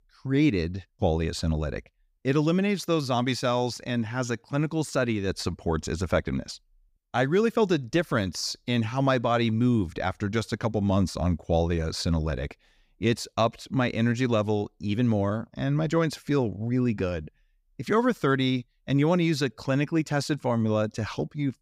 created Qualia Senolytic. It eliminates those zombie cells and has a clinical study that supports its effectiveness. I really felt a difference in how my body moved after just a couple months on Qualia Synolytic. It's upped my energy level even more, and my joints feel really good. If you're over thirty and you want to use a clinically tested formula to help you